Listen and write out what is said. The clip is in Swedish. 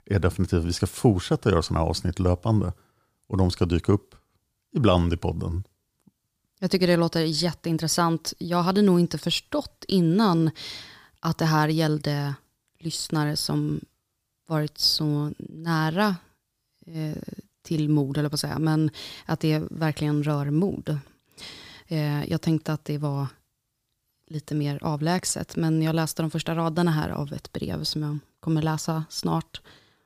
är definitivt att vi ska fortsätta göra sådana här avsnitt löpande. Och de ska dyka upp ibland i podden. Jag tycker det låter jätteintressant. Jag hade nog inte förstått innan att det här gällde lyssnare som varit så nära eh, till mord, eller vad Men att det verkligen rör mod. Eh, jag tänkte att det var lite mer avlägset. Men jag läste de första raderna här av ett brev som jag kommer läsa snart.